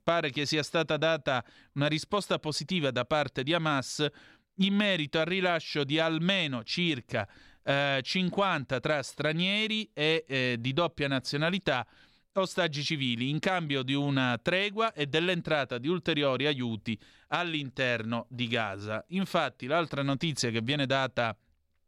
pare che sia stata data una risposta positiva da parte di Hamas in merito al rilascio di almeno circa eh, 50 tra stranieri e eh, di doppia nazionalità. Ostaggi civili in cambio di una tregua e dell'entrata di ulteriori aiuti all'interno di Gaza. Infatti, l'altra notizia che viene data